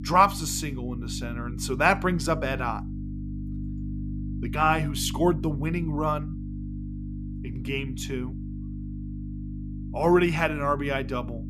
drops a single in the center, and so that brings up Ed Ott, the guy who scored the winning run in game two, already had an RBI double